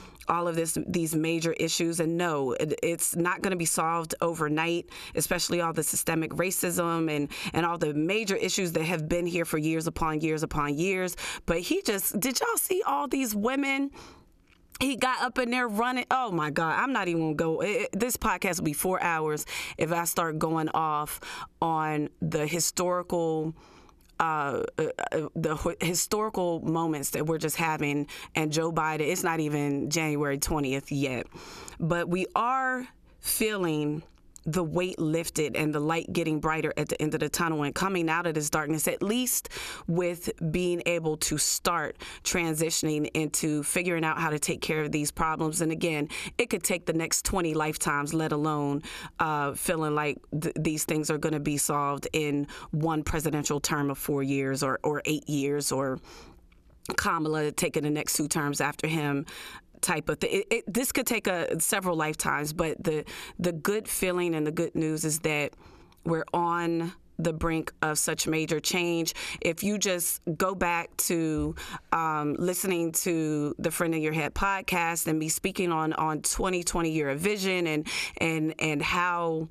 all of this these major issues and no it's not going to be solved overnight, especially all the systemic racism and and all the major issues that have been here for years upon years upon years, but he just did y'all see all these women he got up in there running. Oh my God! I'm not even going to go. This podcast will be four hours if I start going off on the historical, uh, the historical moments that we're just having. And Joe Biden. It's not even January twentieth yet, but we are feeling. The weight lifted and the light getting brighter at the end of the tunnel and coming out of this darkness, at least with being able to start transitioning into figuring out how to take care of these problems. And again, it could take the next 20 lifetimes, let alone uh, feeling like th- these things are going to be solved in one presidential term of four years or, or eight years, or Kamala taking the next two terms after him. Type of thing. It, it, this could take a, several lifetimes, but the the good feeling and the good news is that we're on the brink of such major change. If you just go back to um, listening to the Friend in Your Head podcast and be speaking on, on 2020 Year of Vision and, and, and how